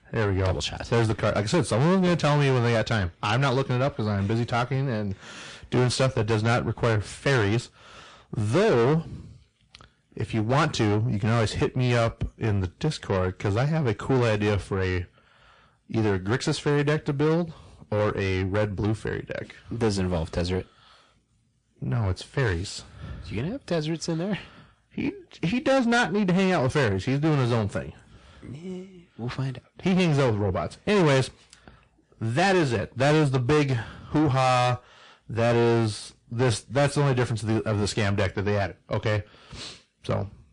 There we go. Double shots. There's the card. Like I said, someone's going to tell me when they got time. I'm not looking it up because I'm busy talking and doing stuff that does not require fairies though if you want to you can always hit me up in the discord because i have a cool idea for a either a Grixis fairy deck to build or a red blue fairy deck does involve desert no it's fairies you're gonna have deserts in there he, he does not need to hang out with fairies he's doing his own thing we'll find out he hangs out with robots anyways that is it that is the big hoo-ha that is this that's the only difference of the, of the scam deck that they had Okay. So